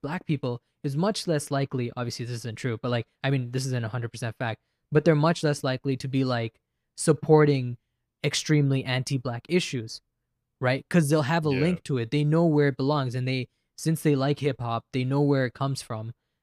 black people is much less likely, obviously this isn't true, but like I mean this isn't a hundred percent fact, but they're much less likely to be like supporting extremely anti black issues, right? Cause they'll have a yeah. link to it. They know where it belongs and they since they like hip hop, they know where it comes from,